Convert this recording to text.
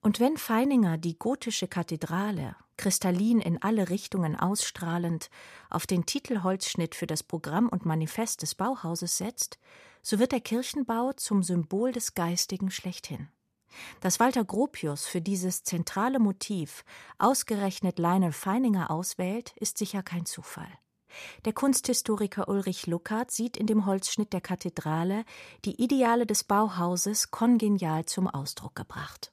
Und wenn Feininger die gotische Kathedrale, kristallin in alle Richtungen ausstrahlend, auf den Titelholzschnitt für das Programm und Manifest des Bauhauses setzt, so wird der Kirchenbau zum Symbol des Geistigen schlechthin. Dass Walter Gropius für dieses zentrale Motiv ausgerechnet Leine Feininger auswählt, ist sicher kein Zufall. Der Kunsthistoriker Ulrich Luckert sieht in dem Holzschnitt der Kathedrale die Ideale des Bauhauses kongenial zum Ausdruck gebracht.